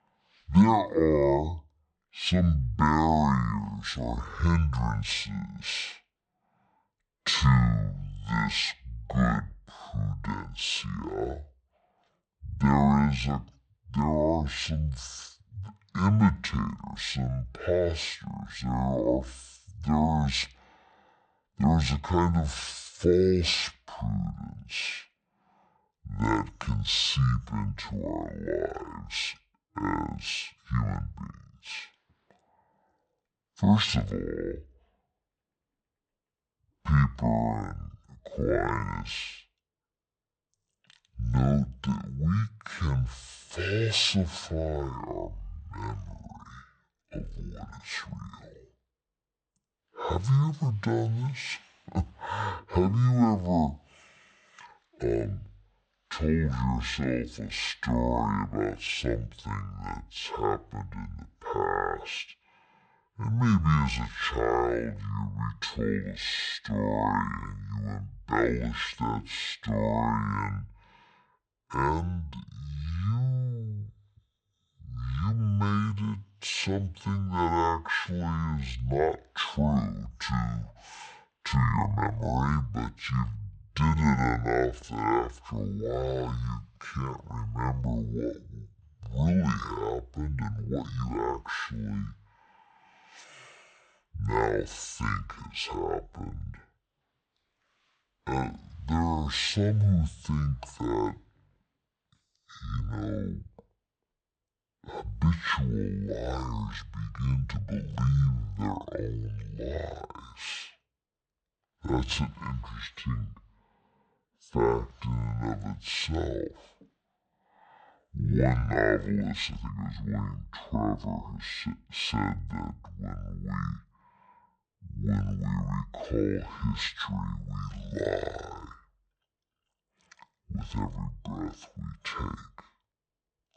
there are some barriers or hindrances to this good prudencia. There, is a, there are some f- imitators, some imposters. There is a kind of false prudence. That can seep into our lives as human beings. First of all, Pieper and Aquinas note that we can falsify our memory of what is real. Have you ever done this? Have you ever um, told yourself a story about something that's happened in the past? And maybe as a child you retold a story and you embellished that story and and you you made it something that actually is not true to to your memory, but you've did it enough that after a while you can't remember what really happened and what you actually now think has happened. Uh, there are some who think that, you know, habitual liars begin to believe their own lies. That's an interesting fact in and of itself. One novelist, I think it was William Trevor, has said that when we when we recall history, we lie. With every breath we take.